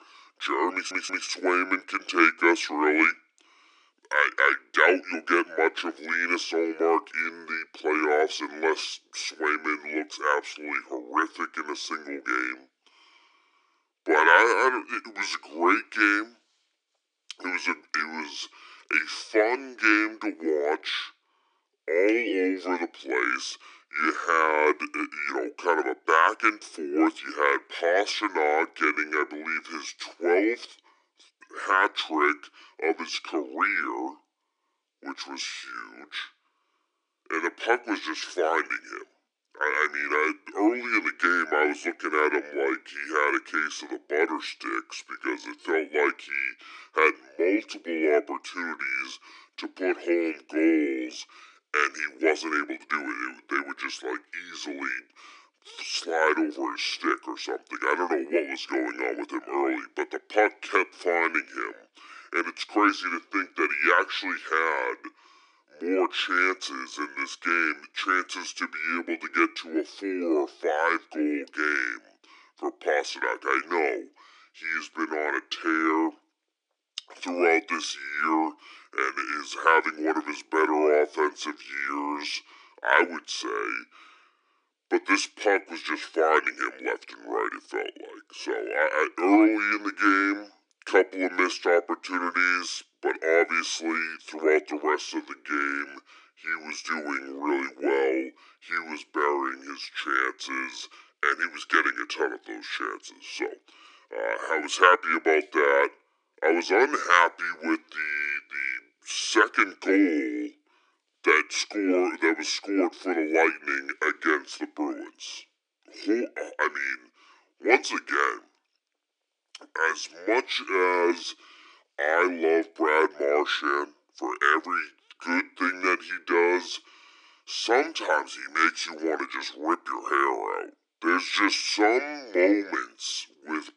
jeremy swayman can take us really i, I doubt you'll get much of lena's Olmark in the playoffs unless swayman looks absolutely horrific in a single game but I, I don't, it was a great game It was a, it was a fun game to watch all over the place. You had, you know, kind of a back and forth. You had Pasternak getting, I believe, his twelfth hat trick of his career, which was huge. And the puck was just finding him. I mean, I, early in the game, I was looking at him like he had a case of the butter sticks because it felt like he had multiple opportunities to put home goals and he wasn't able to do it. it they would just like easily slide over his stick or something. I don't know what was going on with him early, but the puck kept finding him, and it's crazy to think that he actually had. More chances in this game, chances to be able to get to a four or five goal game for Posadak. I know he has been on a tear throughout this year and is having one of his better offensive years, I would say. But this puck was just finding him left and right, it felt like. So I, early in the game, a couple of missed opportunities, but obviously throughout the rest of the game, he was doing really well. He was burying his chances and he was getting a ton of those chances. So uh, I was happy about that. I was unhappy with the the second goal that score, that was scored for the Lightning against the Bruins. I mean, once again, as much as I love Brad Marchand for every good thing that he does, sometimes he makes you want to just rip your hair out. There's just some moments with